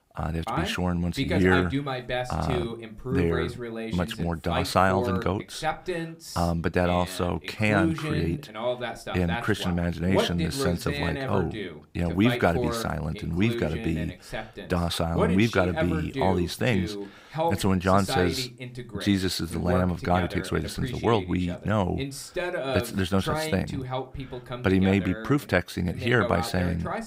Uh, they have to be shorn once a year. Uh, they're much more docile than goats. Um, but that also can create, in Christian imagination, this sense of like, oh, you know, we've got to be silent and we've got to be docile and we've got to be all these things. And so when John says Jesus is the Lamb of God who takes away the sins of the world, we know. That's, there's no such thing. But he may be proof texting it here by saying,